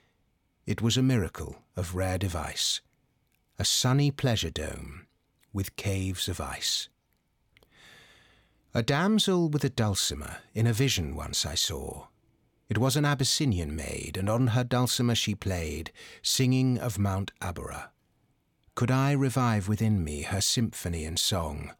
It was a miracle of rare device, A sunny pleasure dome with caves of ice a damsel with a dulcimer in a vision once i saw it was an abyssinian maid and on her dulcimer she played singing of mount abora could i revive within me her symphony and song